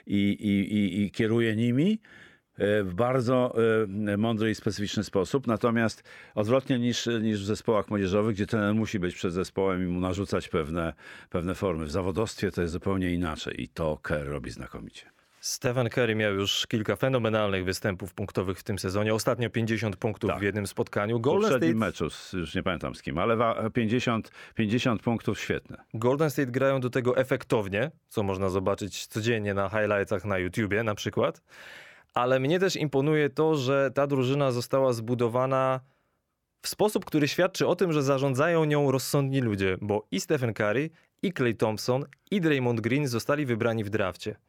i, i, i, i kieruje nimi w bardzo mądry i specyficzny sposób. Natomiast odwrotnie niż, niż w zespołach młodzieżowych, gdzie ten musi być przed zespołem i mu narzucać pewne, pewne formy. W zawodostwie to jest zupełnie inaczej i to ker robi znakomicie. Stephen Curry miał już kilka fenomenalnych występów punktowych w tym sezonie. Ostatnio 50 punktów tak. w jednym spotkaniu. W State... meczu, z, już nie pamiętam z kim, ale 50, 50 punktów, świetne. Golden State grają do tego efektownie, co można zobaczyć codziennie na highlightsach na YouTubie na przykład. Ale mnie też imponuje to, że ta drużyna została zbudowana w sposób, który świadczy o tym, że zarządzają nią rozsądni ludzie, bo i Stephen Curry... I Clay Thompson, i Draymond Green zostali wybrani w drafcie.